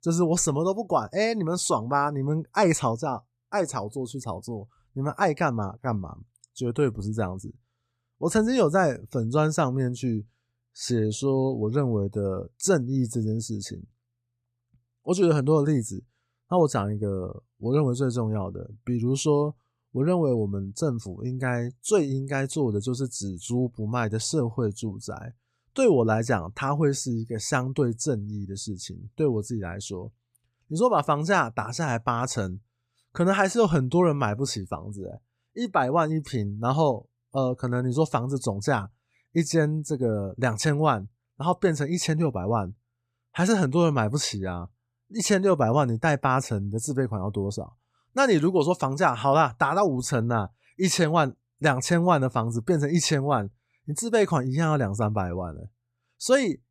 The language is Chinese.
就是我什么都不管。哎，你们爽吧？你们爱炒架，爱炒作去炒作，你们爱干嘛干嘛，绝对不是这样子。我曾经有在粉砖上面去。写说我认为的正义这件事情，我举了很多的例子。那我讲一个我认为最重要的，比如说，我认为我们政府应该最应该做的就是只租不卖的社会住宅。对我来讲，它会是一个相对正义的事情。对我自己来说，你说把房价打下来八成，可能还是有很多人买不起房子，一百万一平。然后，呃，可能你说房子总价。一间这个两千万，然后变成一千六百万，还是很多人买不起啊！一千六百万你贷八成，你的自备款要多少？那你如果说房价好了，达到五成啦，一千万、两千万的房子变成一千万，你自备款一样要两三百万了、欸。所以